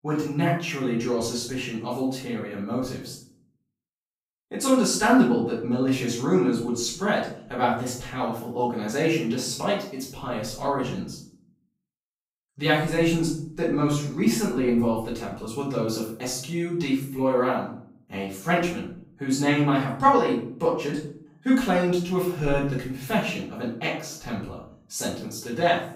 would naturally draw suspicion of ulterior motives. It's understandable that malicious rumours would spread about this powerful organisation despite its pious origins. The accusations that most recently involved the Templars were those of Escu de Fleurin, a Frenchman whose name I have probably butchered who claimed to have heard the confession of an ex-templar sentenced to death